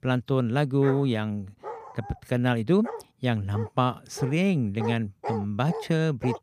lagu yang terkenal itu yang nampak sering dengan pembaca